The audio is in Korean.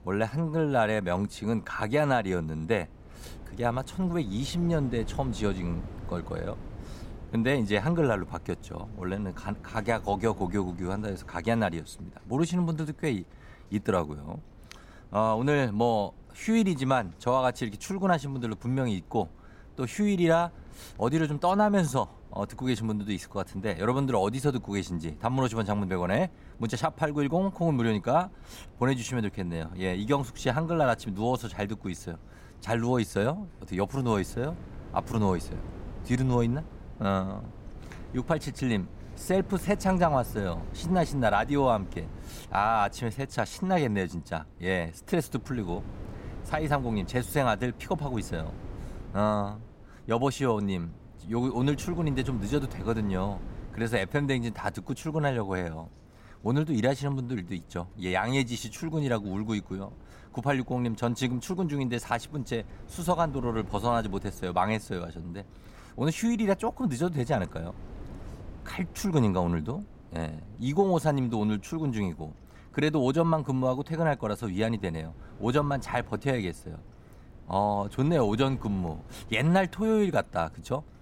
원래 한글날의 명칭은 가갸날이었는데 그게 아마 1920년대 처음 지어진 걸 거예요. 근데 이제 한글날로 바뀌었죠. 원래는 가갸 거겨 고교 고교 한다 해서 가갸날이었습니다. 모르시는 분들도 꽤 있더라고요. 어, 오늘, 뭐, 휴일이지만, 저와 같이 이렇게 출근하신 분들도 분명히 있고, 또 휴일이라, 어디로좀 떠나면서, 어, 듣고 계신 분들도 있을 것 같은데, 여러분들 어디서 듣고 계신지, 단문어십원 장문백원에, 문자 샵8910, 콩은 무료니까, 보내주시면 좋겠네요. 예, 이경숙 씨 한글날 아침 누워서 잘 듣고 있어요. 잘 누워 있어요? 어떻게 옆으로 누워 있어요? 앞으로 누워 있어요? 뒤로 누워 있나? 어, 6877님. 셀프 세창장 왔어요. 신나, 신나, 라디오와 함께. 아, 아침에 세차, 신나겠네요, 진짜. 예, 스트레스도 풀리고. 4230님, 재수생 아들, 픽업하고 있어요. 어, 여보시오님 요, 오늘 출근인데 좀 늦어도 되거든요. 그래서 f m 대진다 듣고 출근하려고 해요. 오늘도 일하시는 분들도 있죠. 예, 양해지씨 출근이라고 울고 있고요. 9860님, 전 지금 출근 중인데 40분째 수서관 도로를 벗어나지 못했어요. 망했어요. 하셨는데. 오늘 휴일이라 조금 늦어도 되지 않을까요? 칼 출근인가 오늘도. 예. 2054님도 오늘 출근 중이고 그래도 오전만 근무하고 퇴근할 거라서 위안이 되네요. 오전만 잘 버텨야겠어요. 어, 좋네요. 오전 근무. 옛날 토요일 같다,